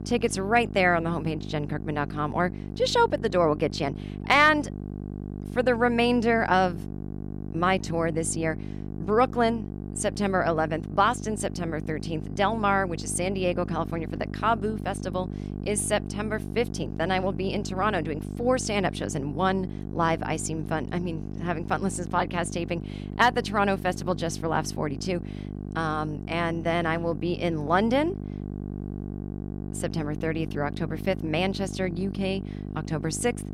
tickets right there on the homepage, jenkirkman.com, or just show up at the door, we'll get you in. And for the remainder of my tour this year, Brooklyn, September 11th, Boston, September 13th, Del Mar, which is San Diego, California, for the Kabu Festival, is September 15th. Then I will be in Toronto doing four stand up shows and one live I Seem Fun. I mean, having to podcast taping at the Toronto Festival, Just for Laughs 42. Um, and then I will be in London, September 30th through October 5th, Manchester, UK, October 6th,